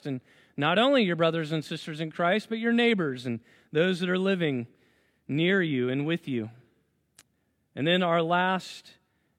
And not only your brothers and sisters in Christ, but your neighbors and those that are living near you and with you. And then our last